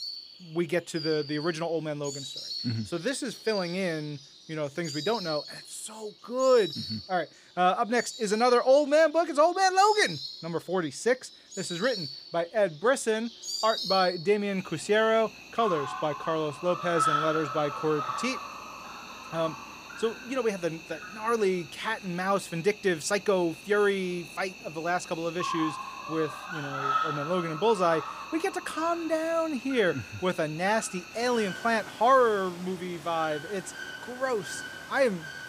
we get to the, the original old man, Logan story. Mm-hmm. So this is filling in, you know, things we don't know. and It's so good. Mm-hmm. All right. Uh, up next is another old man book. It's old man, Logan number 46. This is written by Ed Brisson art by Damien Cusiero colors by Carlos Lopez and letters by Corey Petit. Um, so, you know, we have that the gnarly cat and mouse vindictive psycho fury fight of the last couple of issues with, you know, Old Man Logan and Bullseye. We get to calm down here mm-hmm. with a nasty alien plant horror movie vibe. It's gross. I am